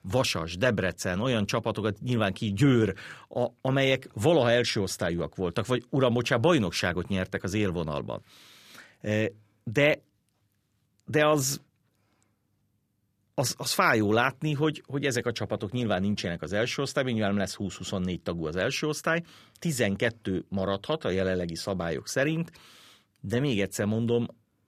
Vasas, Debrecen, olyan csapatokat, nyilván ki Győr, amelyek valaha első osztályúak voltak, vagy uram, bocsá, bajnokságot nyertek az élvonalban. De, de az, az, az, fájó látni, hogy, hogy ezek a csapatok nyilván nincsenek az első osztály, nyilván lesz 20-24 tagú az első osztály, 12 maradhat a jelenlegi szabályok szerint, de még egyszer mondom,